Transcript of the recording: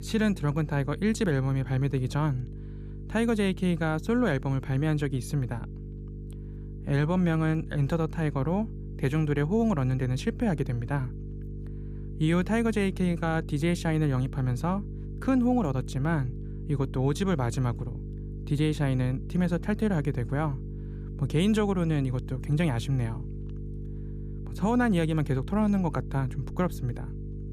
실은 드래큰타이거 1집 앨범이 발매되기 전 타이거JK가 솔로 앨범을 발매한 적이 있습니다 앨범명은 엔터 더 타이거로 대중들의 호응을 얻는 데는 실패하게 됩니다 이후 타이거JK가 DJ s h i 을 영입하면서 큰홍을 얻었지만 이것도 오집을 마지막으로 DJ샤인은 팀에서 탈퇴를 하게 되고요. 뭐 개인적으로는 이것도 굉장히 아쉽네요. 뭐 서운한 이야기만 계속 털어놓는 것 같아 좀 부끄럽습니다.